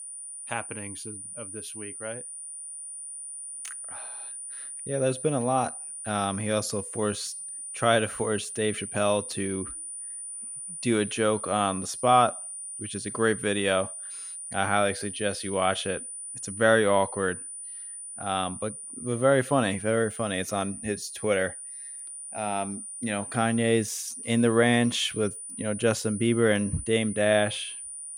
happenings of, of this week, right? Yeah, there's been a lot. Um, he also forced try to force dave chappelle to do a joke on the spot which is a great video i highly suggest you watch it it's a very awkward um, but, but very funny very funny it's on his twitter um, you know kanye's in the ranch with you know justin bieber and dame dash